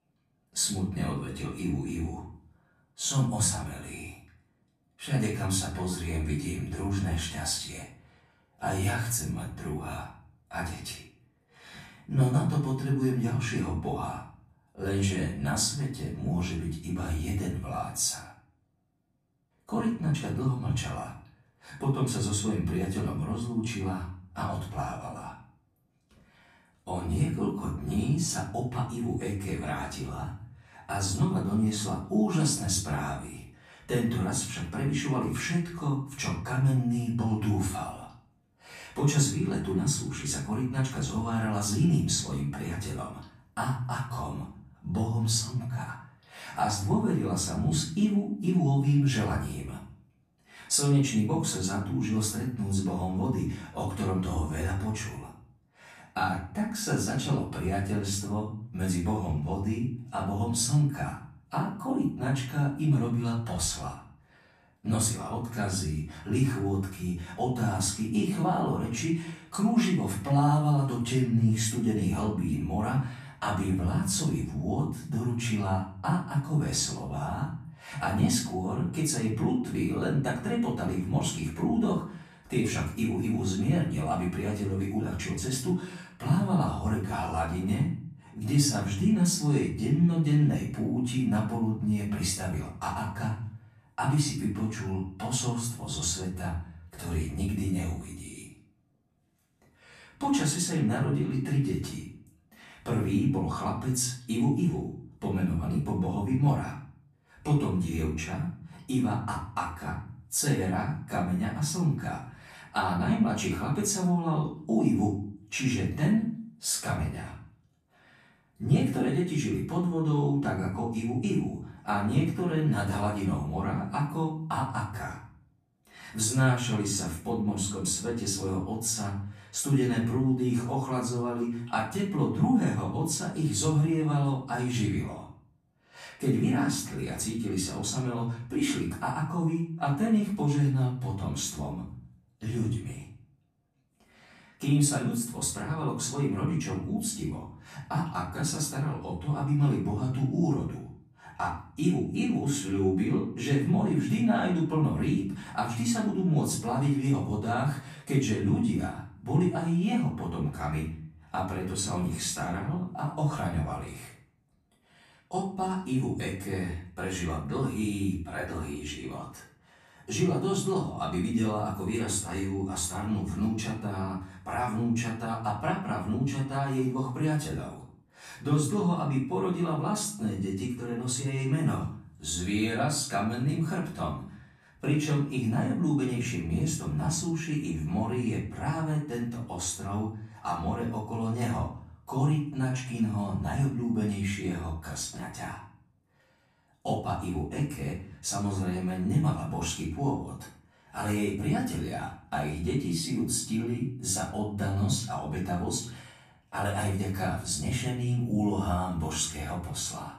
smutne odvetil Ivu Ivu som osamelý. Všade, kam sa pozriem, vidím družné šťastie. A ja chcem mať druhá a deti. No na to potrebujem ďalšieho boha. Lenže na svete môže byť iba jeden vládca. Korytnačka dlho mlčala. Potom sa so svojim priateľom rozlúčila a odplávala. O niekoľko dní sa opa Ivu Eke vrátila a znova doniesla úžasné správy. Tento raz však prevýšovali všetko, v čo kamenný bol dúfal. Počas výletu na súši sa korytnačka zhovárala s iným svojim priateľom a akom, bohom slnka, a zdôverila sa mu s Ivu Ivuovým želaním. Slnečný boh sa zatúžil stretnúť s bohom vody, o ktorom toho veľa počul. A tak sa začalo priateľstvo medzi bohom vody a bohom slnka a korytnačka im robila posla. Nosila odkazy, lichvotky, otázky i chválo reči, krúživo vplávala do temných studených hlbín mora, aby vlácovi vôd doručila a ako veslová a neskôr, keď sa jej plutvy len tak trepotali v morských prúdoch, tie však Ivu Ivu zmiernil, aby priateľovi uľahčil cestu, plávala hore k hladine, kde sa vždy na svojej dennodennej púti na poludnie pristavil a aby si vypočul posolstvo zo sveta, ktorý nikdy neuvidí. Počase sa im narodili tri deti. Prvý bol chlapec Ivu Ivu, pomenovaný po bohovi Mora. Potom dievča Iva a Aka, céra Kameňa a Slnka. A najmladší chlapec sa volal Uivu, čiže ten z Kameňa. Niektoré deti žili pod vodou, tak ako Ivu Ivu, a niektoré nad hladinou mora, ako Aaka. Vznášali sa v podmorskom svete svojho otca, studené prúdy ich ochladzovali a teplo druhého otca ich zohrievalo aj živilo. Keď vyrástli a cítili sa osamelo, prišli k Aakovi a ten ich požehnal potomstvom, ľuďmi. Kým sa ľudstvo správalo k svojim rodičom úctivo a aká sa staral o to, aby mali bohatú úrodu. A Ivu Ivu slúbil, že v mori vždy nájdu plno rýb a vždy sa budú môcť plaviť v jeho vodách, keďže ľudia boli aj jeho potomkami a preto sa o nich staral a ochraňoval ich. Opa Ivu Eke prežila dlhý, predlhý život žila dosť dlho, aby videla, ako vyrastajú a starnú vnúčatá, právnúčatá a vnúčatá jej dvoch priateľov. Dosť dlho, aby porodila vlastné deti, ktoré nosia jej meno. Zviera s kamenným chrbtom. Pričom ich najobľúbenejším miestom na súši i v mori je práve tento ostrov a more okolo neho, korytnačkinho najobľúbenejšieho krstňaťa. Opa Ivu Eke samozrejme nemala božský pôvod, ale jej priatelia a ich deti si ju ctili za oddanosť a obetavosť, ale aj vďaka vznešeným úlohám božského posla.